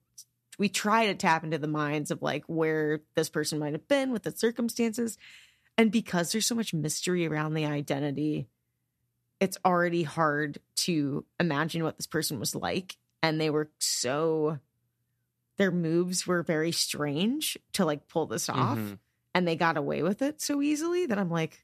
we try to tap into the minds of like where this person might have been with the circumstances and because there's so much mystery around the identity it's already hard to imagine what this person was like and they were so their moves were very strange to like pull this off, mm-hmm. and they got away with it so easily that I'm like.